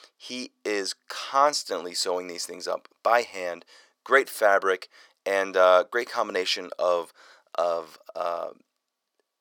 He is constantly sewing these things up by hand. Great fabric and uh, great combination of of uh,